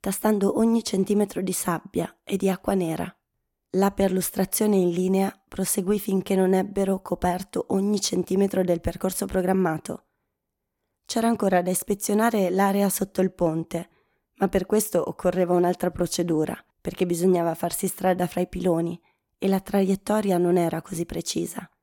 tastando ogni centimetro di sabbia e di acqua nera. La perlustrazione in linea proseguì finché non ebbero coperto ogni centimetro del percorso programmato. C'era ancora da ispezionare l'area sotto il ponte, ma per questo occorreva un'altra procedura, perché bisognava farsi strada fra i piloni e la traiettoria non era così precisa.